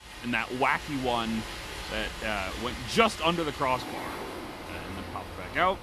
in that wacky one that uh, went just under the crossbar uh, and then popped back out.